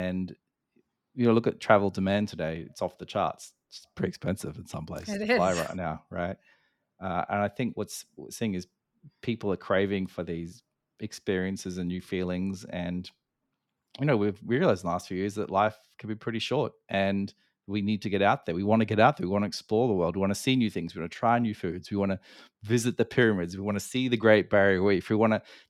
you know look at travel demand today it's off the charts it's pretty expensive in some places right right now right uh, and i think what's what we're seeing is people are craving for these experiences and new feelings and you know, we've realized in the last few years that life can be pretty short and we need to get out there. We want to get out there. We want to explore the world. We want to see new things. We want to try new foods. We want to visit the pyramids. We want to see the Great Barrier Reef. We want to